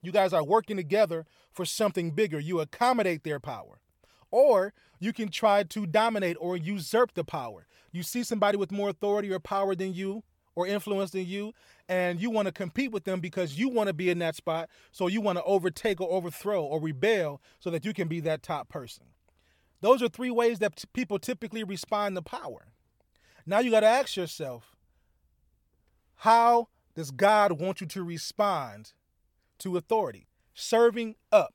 You guys are working together for something bigger. You accommodate their power. Or you can try to dominate or usurp the power. You see somebody with more authority or power than you or influence than you, and you wanna compete with them because you wanna be in that spot. So you wanna overtake or overthrow or rebel so that you can be that top person. Those are three ways that t- people typically respond to power. Now you gotta ask yourself how does God want you to respond to authority? Serving up.